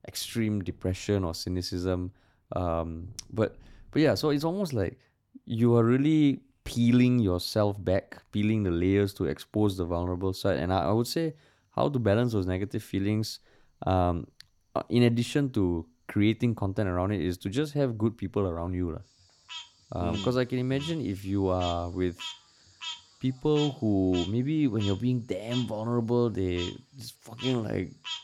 extreme depression or cynicism um, but but yeah so it's almost like you are really peeling yourself back peeling the layers to expose the vulnerable side and I, I would say how to balance those negative feelings um, in addition to creating content around it is to just have good people around you because um, mm. I can imagine if you are with people who maybe when you're being damn vulnerable they just fucking like